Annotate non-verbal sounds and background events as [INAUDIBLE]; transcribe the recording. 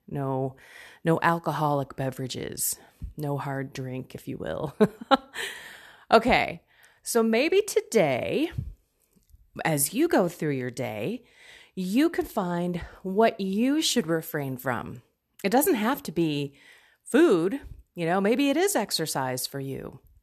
no no alcoholic beverages, no hard drink if you will. [LAUGHS] okay. so maybe today as you go through your day, you can find what you should refrain from it doesn't have to be food you know maybe it is exercise for you